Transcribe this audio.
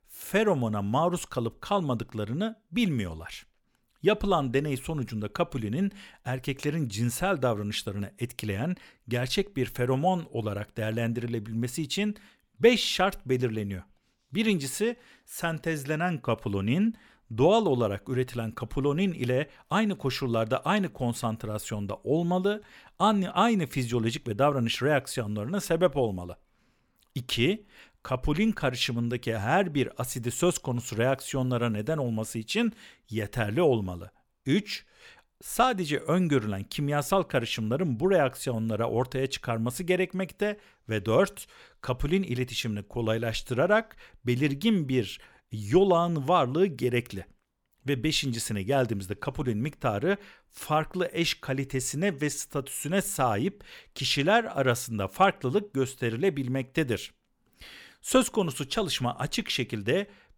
feromona maruz kalıp kalmadıklarını bilmiyorlar. Yapılan deney sonucunda kapulinin erkeklerin cinsel davranışlarını etkileyen gerçek bir feromon olarak değerlendirilebilmesi için 5 şart belirleniyor. Birincisi, sentezlenen kapulonin, doğal olarak üretilen kapulonin ile aynı koşullarda aynı konsantrasyonda olmalı, aynı fizyolojik ve davranış reaksiyonlarına sebep olmalı. 2 kapulin karışımındaki her bir asidi söz konusu reaksiyonlara neden olması için yeterli olmalı. 3. Sadece öngörülen kimyasal karışımların bu reaksiyonlara ortaya çıkarması gerekmekte ve 4. Kapulin iletişimini kolaylaştırarak belirgin bir yolağın varlığı gerekli. Ve beşincisine geldiğimizde kapulin miktarı farklı eş kalitesine ve statüsüne sahip kişiler arasında farklılık gösterilebilmektedir. Söz konusu çalışma açık şekilde